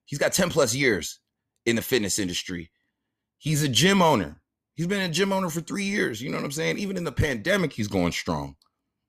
he's got 10 plus years in the fitness industry he's a gym owner he's been a gym owner for three years you know what i'm saying even in the pandemic he's going strong